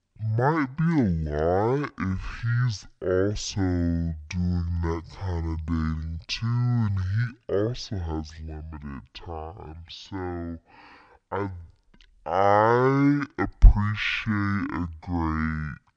might be a lot if he's also doing that kind of dating too and he also has limited time. So I I appreciate a great